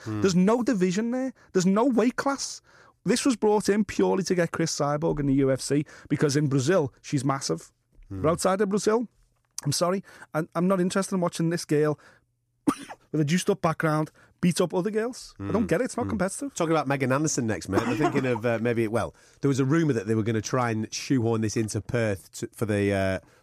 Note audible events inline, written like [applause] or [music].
There's no division there. There's no weight class. This was brought in purely to get Chris Cyborg in the UFC because in Brazil, she's massive. Mm. We're outside of Brazil, I'm sorry, I'm not interested in watching this girl. [laughs] With a juiced up background, beat up other girls. Mm. I don't get it. It's not mm. competitive. Talking about Megan Anderson next, mate. I'm thinking of uh, maybe. it Well, there was a rumor that they were going to try and shoehorn this into Perth to, for the uh,